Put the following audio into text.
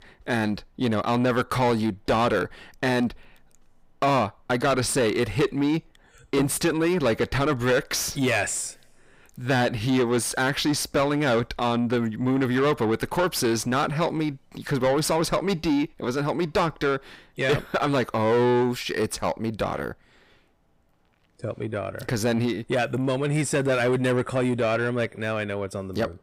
and you know i'll never call you daughter and Oh, uh, I got to say, it hit me instantly, the, like a ton of bricks. Yes. That he was actually spelling out on the moon of Europa with the corpses, not help me, because what we saw was help me D. It wasn't help me doctor. Yeah. It, I'm like, oh, it's help me daughter. Help me daughter. Because then he... Yeah, the moment he said that, I would never call you daughter. I'm like, now I know what's on the yep.